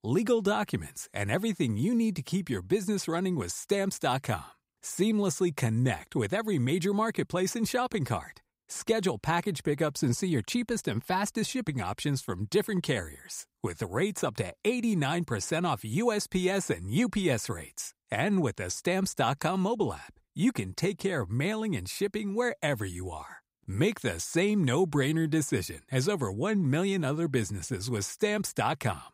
legal documents, and everything you need to keep your business running with Stamps.com. Seamlessly connect with every major marketplace and shopping cart. Schedule package pickups and see your cheapest and fastest shipping options from different carriers. With rates up to 89% off USPS and UPS rates. And with the Stamps.com mobile app, you can take care of mailing and shipping wherever you are. Make the same no brainer decision as over 1 million other businesses with Stamps.com.